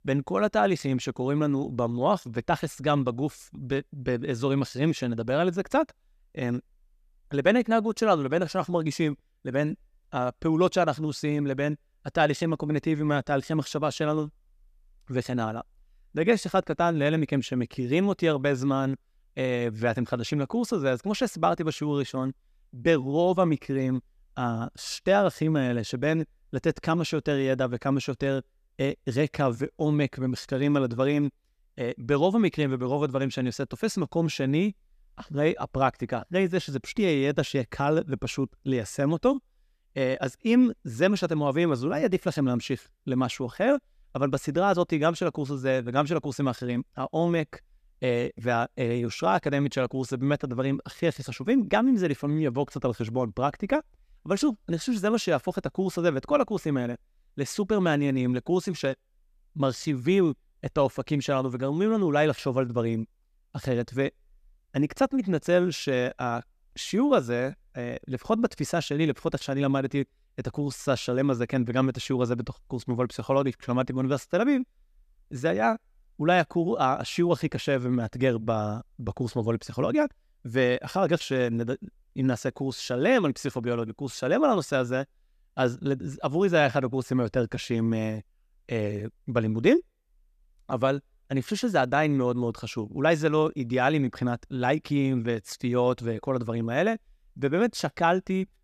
בין כל התהליכים שקורים לנו במוח, ותכלס גם בגוף, ב- באזורים אחרים, שנדבר על את זה קצת, הם... לבין ההתנהגות שלנו, לבין איך שאנחנו מרגישים, לבין הפעולות שאנחנו עושים, לבין התהליכים הקוגנטיביים, התהליכי המחשבה שלנו, וכן הלאה. דגש אחד קטן לאלה מכם שמכירים אותי הרבה זמן, ואתם חדשים לקורס הזה, אז כמו שהסברתי בשיעור הראשון, ברוב המקרים, שתי הערכים האלה, שבין לתת כמה שיותר ידע וכמה שיותר... רקע ועומק במחקרים על הדברים, ברוב המקרים וברוב הדברים שאני עושה, תופס מקום שני, אחרי הפרקטיקה. אחרי זה שזה פשוט יהיה ידע שיהיה קל ופשוט ליישם אותו. אז אם זה מה שאתם אוהבים, אז אולי עדיף לכם להמשיך למשהו אחר, אבל בסדרה הזאת, גם של הקורס הזה וגם של הקורסים האחרים, העומק והיושרה האקדמית של הקורס זה באמת הדברים הכי הכי חשובים, גם אם זה לפעמים יבוא קצת על חשבון פרקטיקה, אבל שוב, אני חושב שזה מה לא שיהפוך את הקורס הזה ואת כל הקורסים האלה. לסופר מעניינים, לקורסים שמרחיבים את האופקים שלנו וגורמים לנו אולי לחשוב על דברים אחרת. ואני קצת מתנצל שהשיעור הזה, לפחות בתפיסה שלי, לפחות איך שאני למדתי את הקורס השלם הזה, כן, וגם את השיעור הזה בתוך קורס מבוא לפסיכולוגיה כשלמדתי באוניברסיטת תל אביב, זה היה אולי הקור... השיעור הכי קשה ומאתגר בקורס מובל ואחר כך שנד... נעשה קורס שלם על פסיפוביולוגיה, קורס שלם על הנושא הזה, אז עבורי זה היה אחד הקורסים היותר קשים אה, אה, בלימודים, אבל אני חושב שזה עדיין מאוד מאוד חשוב. אולי זה לא אידיאלי מבחינת לייקים וצפיות וכל הדברים האלה, ובאמת שקלתי